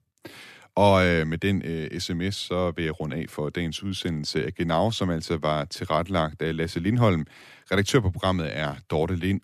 Og med den sms, så vil jeg runde af for dagens udsendelse af Genau, som altså var tilrettelagt af Lasse Lindholm. Redaktør på programmet er Dorte Lind,